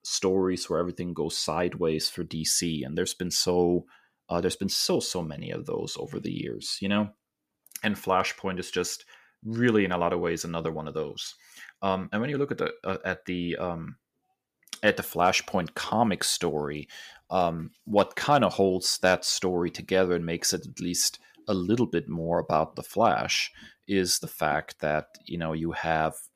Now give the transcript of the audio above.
stories where everything goes sideways for dc and there's been so uh, there's been so so many of those over the years you know and flashpoint is just really in a lot of ways another one of those um, and when you look at the uh, at the um at the flashpoint comic story um what kind of holds that story together and makes it at least a little bit more about the flash is the fact that you know you have